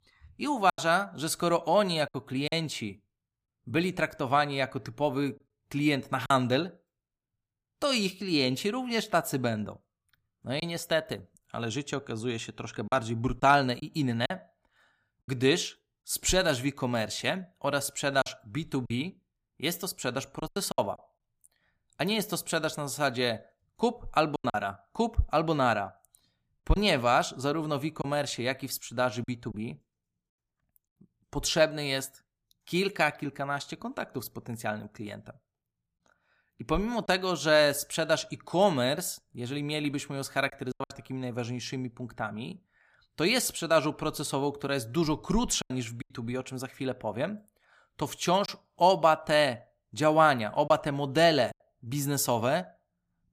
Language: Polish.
I uważa, że skoro oni jako klienci byli traktowani jako typowy klient na handel, to ich klienci również tacy będą. No i niestety ale życie okazuje się troszkę bardziej brutalne i inne, gdyż sprzedaż w e-commerce oraz sprzedaż B2B jest to sprzedaż procesowa. A nie jest to sprzedaż na zasadzie kup albo nara. Kup albo nara. Ponieważ zarówno w e-commerce, jak i w sprzedaży B2B potrzebny jest kilka kilkanaście kontaktów z potencjalnym klientem. I pomimo tego, że sprzedaż e-commerce, jeżeli mielibyśmy ją scharakteryzować takimi najważniejszymi punktami, to jest sprzedażą procesową, która jest dużo krótsza niż w B2B, o czym za chwilę powiem, to wciąż oba te działania, oba te modele biznesowe